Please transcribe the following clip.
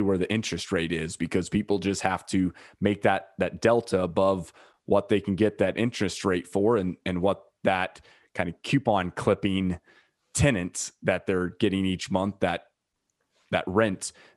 where the interest rate is because people just have to make that that Delta above what they can get that interest rate for and and what that kind of coupon clipping tenant that they're getting each month that that rent.